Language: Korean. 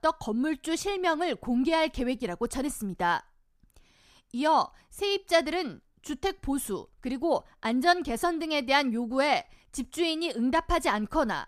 건물주 실명을 공개할 계획이라고 전했습니다. 이어 세입자들은 주택 보수, 그리고 안전 개선 등에 대한 요구에 집주인이 응답하지 않거나